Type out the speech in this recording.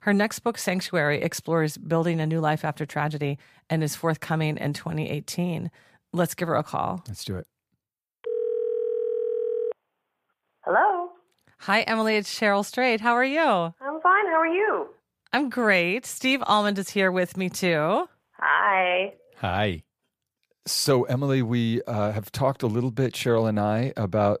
Her next book, Sanctuary, explores building a new life after tragedy and is forthcoming in 2018. Let's give her a call. Let's do it. Hello. Hi, Emily. It's Cheryl Strait. How are you? I'm fine. How are you? I'm great. Steve Almond is here with me, too. Hi. Hi. So, Emily, we uh, have talked a little bit, Cheryl and I, about